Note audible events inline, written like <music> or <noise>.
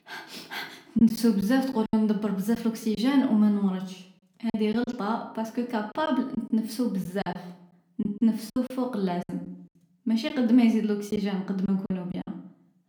تنفسو <applause> بزاف تقولو ندبر بزاف لوكسيجين وما نمرضش هادي غلطة باسكو كابابل نتنفسو بزاف نتنفسو فوق اللازم ماشي قد ما يزيد لوكسيجين قد ما نكونو